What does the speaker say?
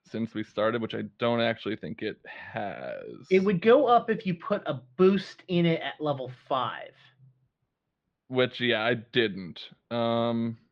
since we started which i don't actually think it has it would go up if you put a boost in it at level five which yeah i didn't um